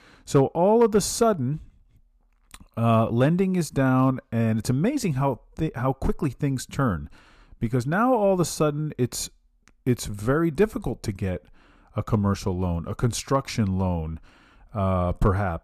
So all of a sudden, uh, lending is down, and it's amazing how th- how quickly things turn because now all of a sudden it's it's very difficult to get a commercial loan, a construction loan. Uh,